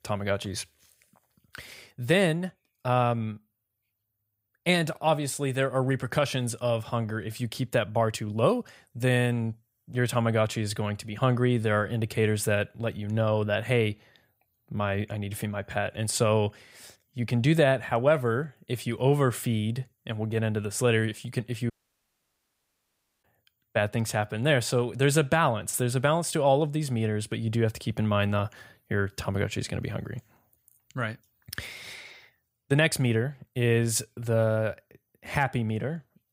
Tamagotchis. Then, um, and obviously there are repercussions of hunger. If you keep that bar too low, then your Tamagotchi is going to be hungry. There are indicators that let you know that, hey, my I need to feed my pet. And so. You can do that. However, if you overfeed, and we'll get into this later, if you can if you bad things happen there. So there's a balance. There's a balance to all of these meters, but you do have to keep in mind that your Tamagotchi is going to be hungry. Right. The next meter is the happy meter,